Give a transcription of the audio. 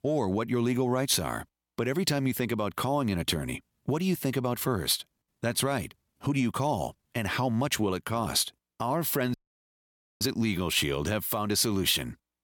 or what your legal rights are? But every time you think about calling an attorney, what do you think about first? That's right. Who do you call and how much will it cost? Our friends at Legal Shield have found a solution.